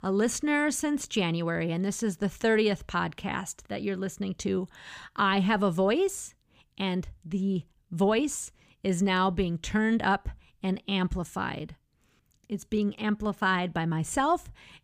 a listener since January, and this is the 30th podcast that you're listening to, I have a voice, and the voice is now being turned up and amplified. It's being amplified by myself